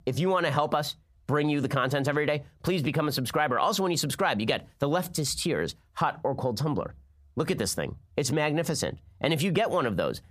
if you want to help us Bring you the contents every day, please become a subscriber. Also, when you subscribe, you get the Leftist Tears hot or cold Tumblr. Look at this thing, it's magnificent. And if you get one of those,